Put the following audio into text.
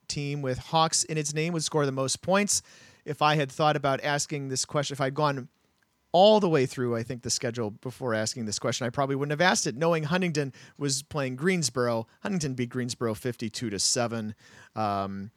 team with hawks in its name would score the most points if i had thought about asking this question if i'd gone all the way through i think the schedule before asking this question i probably wouldn't have asked it knowing huntington was playing greensboro huntington beat greensboro 52 to 7 um